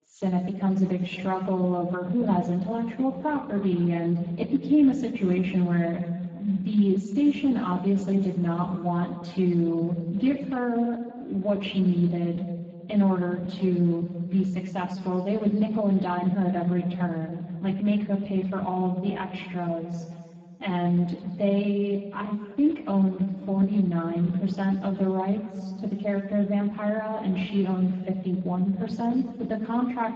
and it becomes a big struggle over who has intellectual property. And it became a situation where the station obviously did not want to give her what she needed in order to. Be successful they would nickel and dime her at every turn like make her pay for all of the extras and they i think owned 49% of the rights to the character of vampira and she owned 51% but the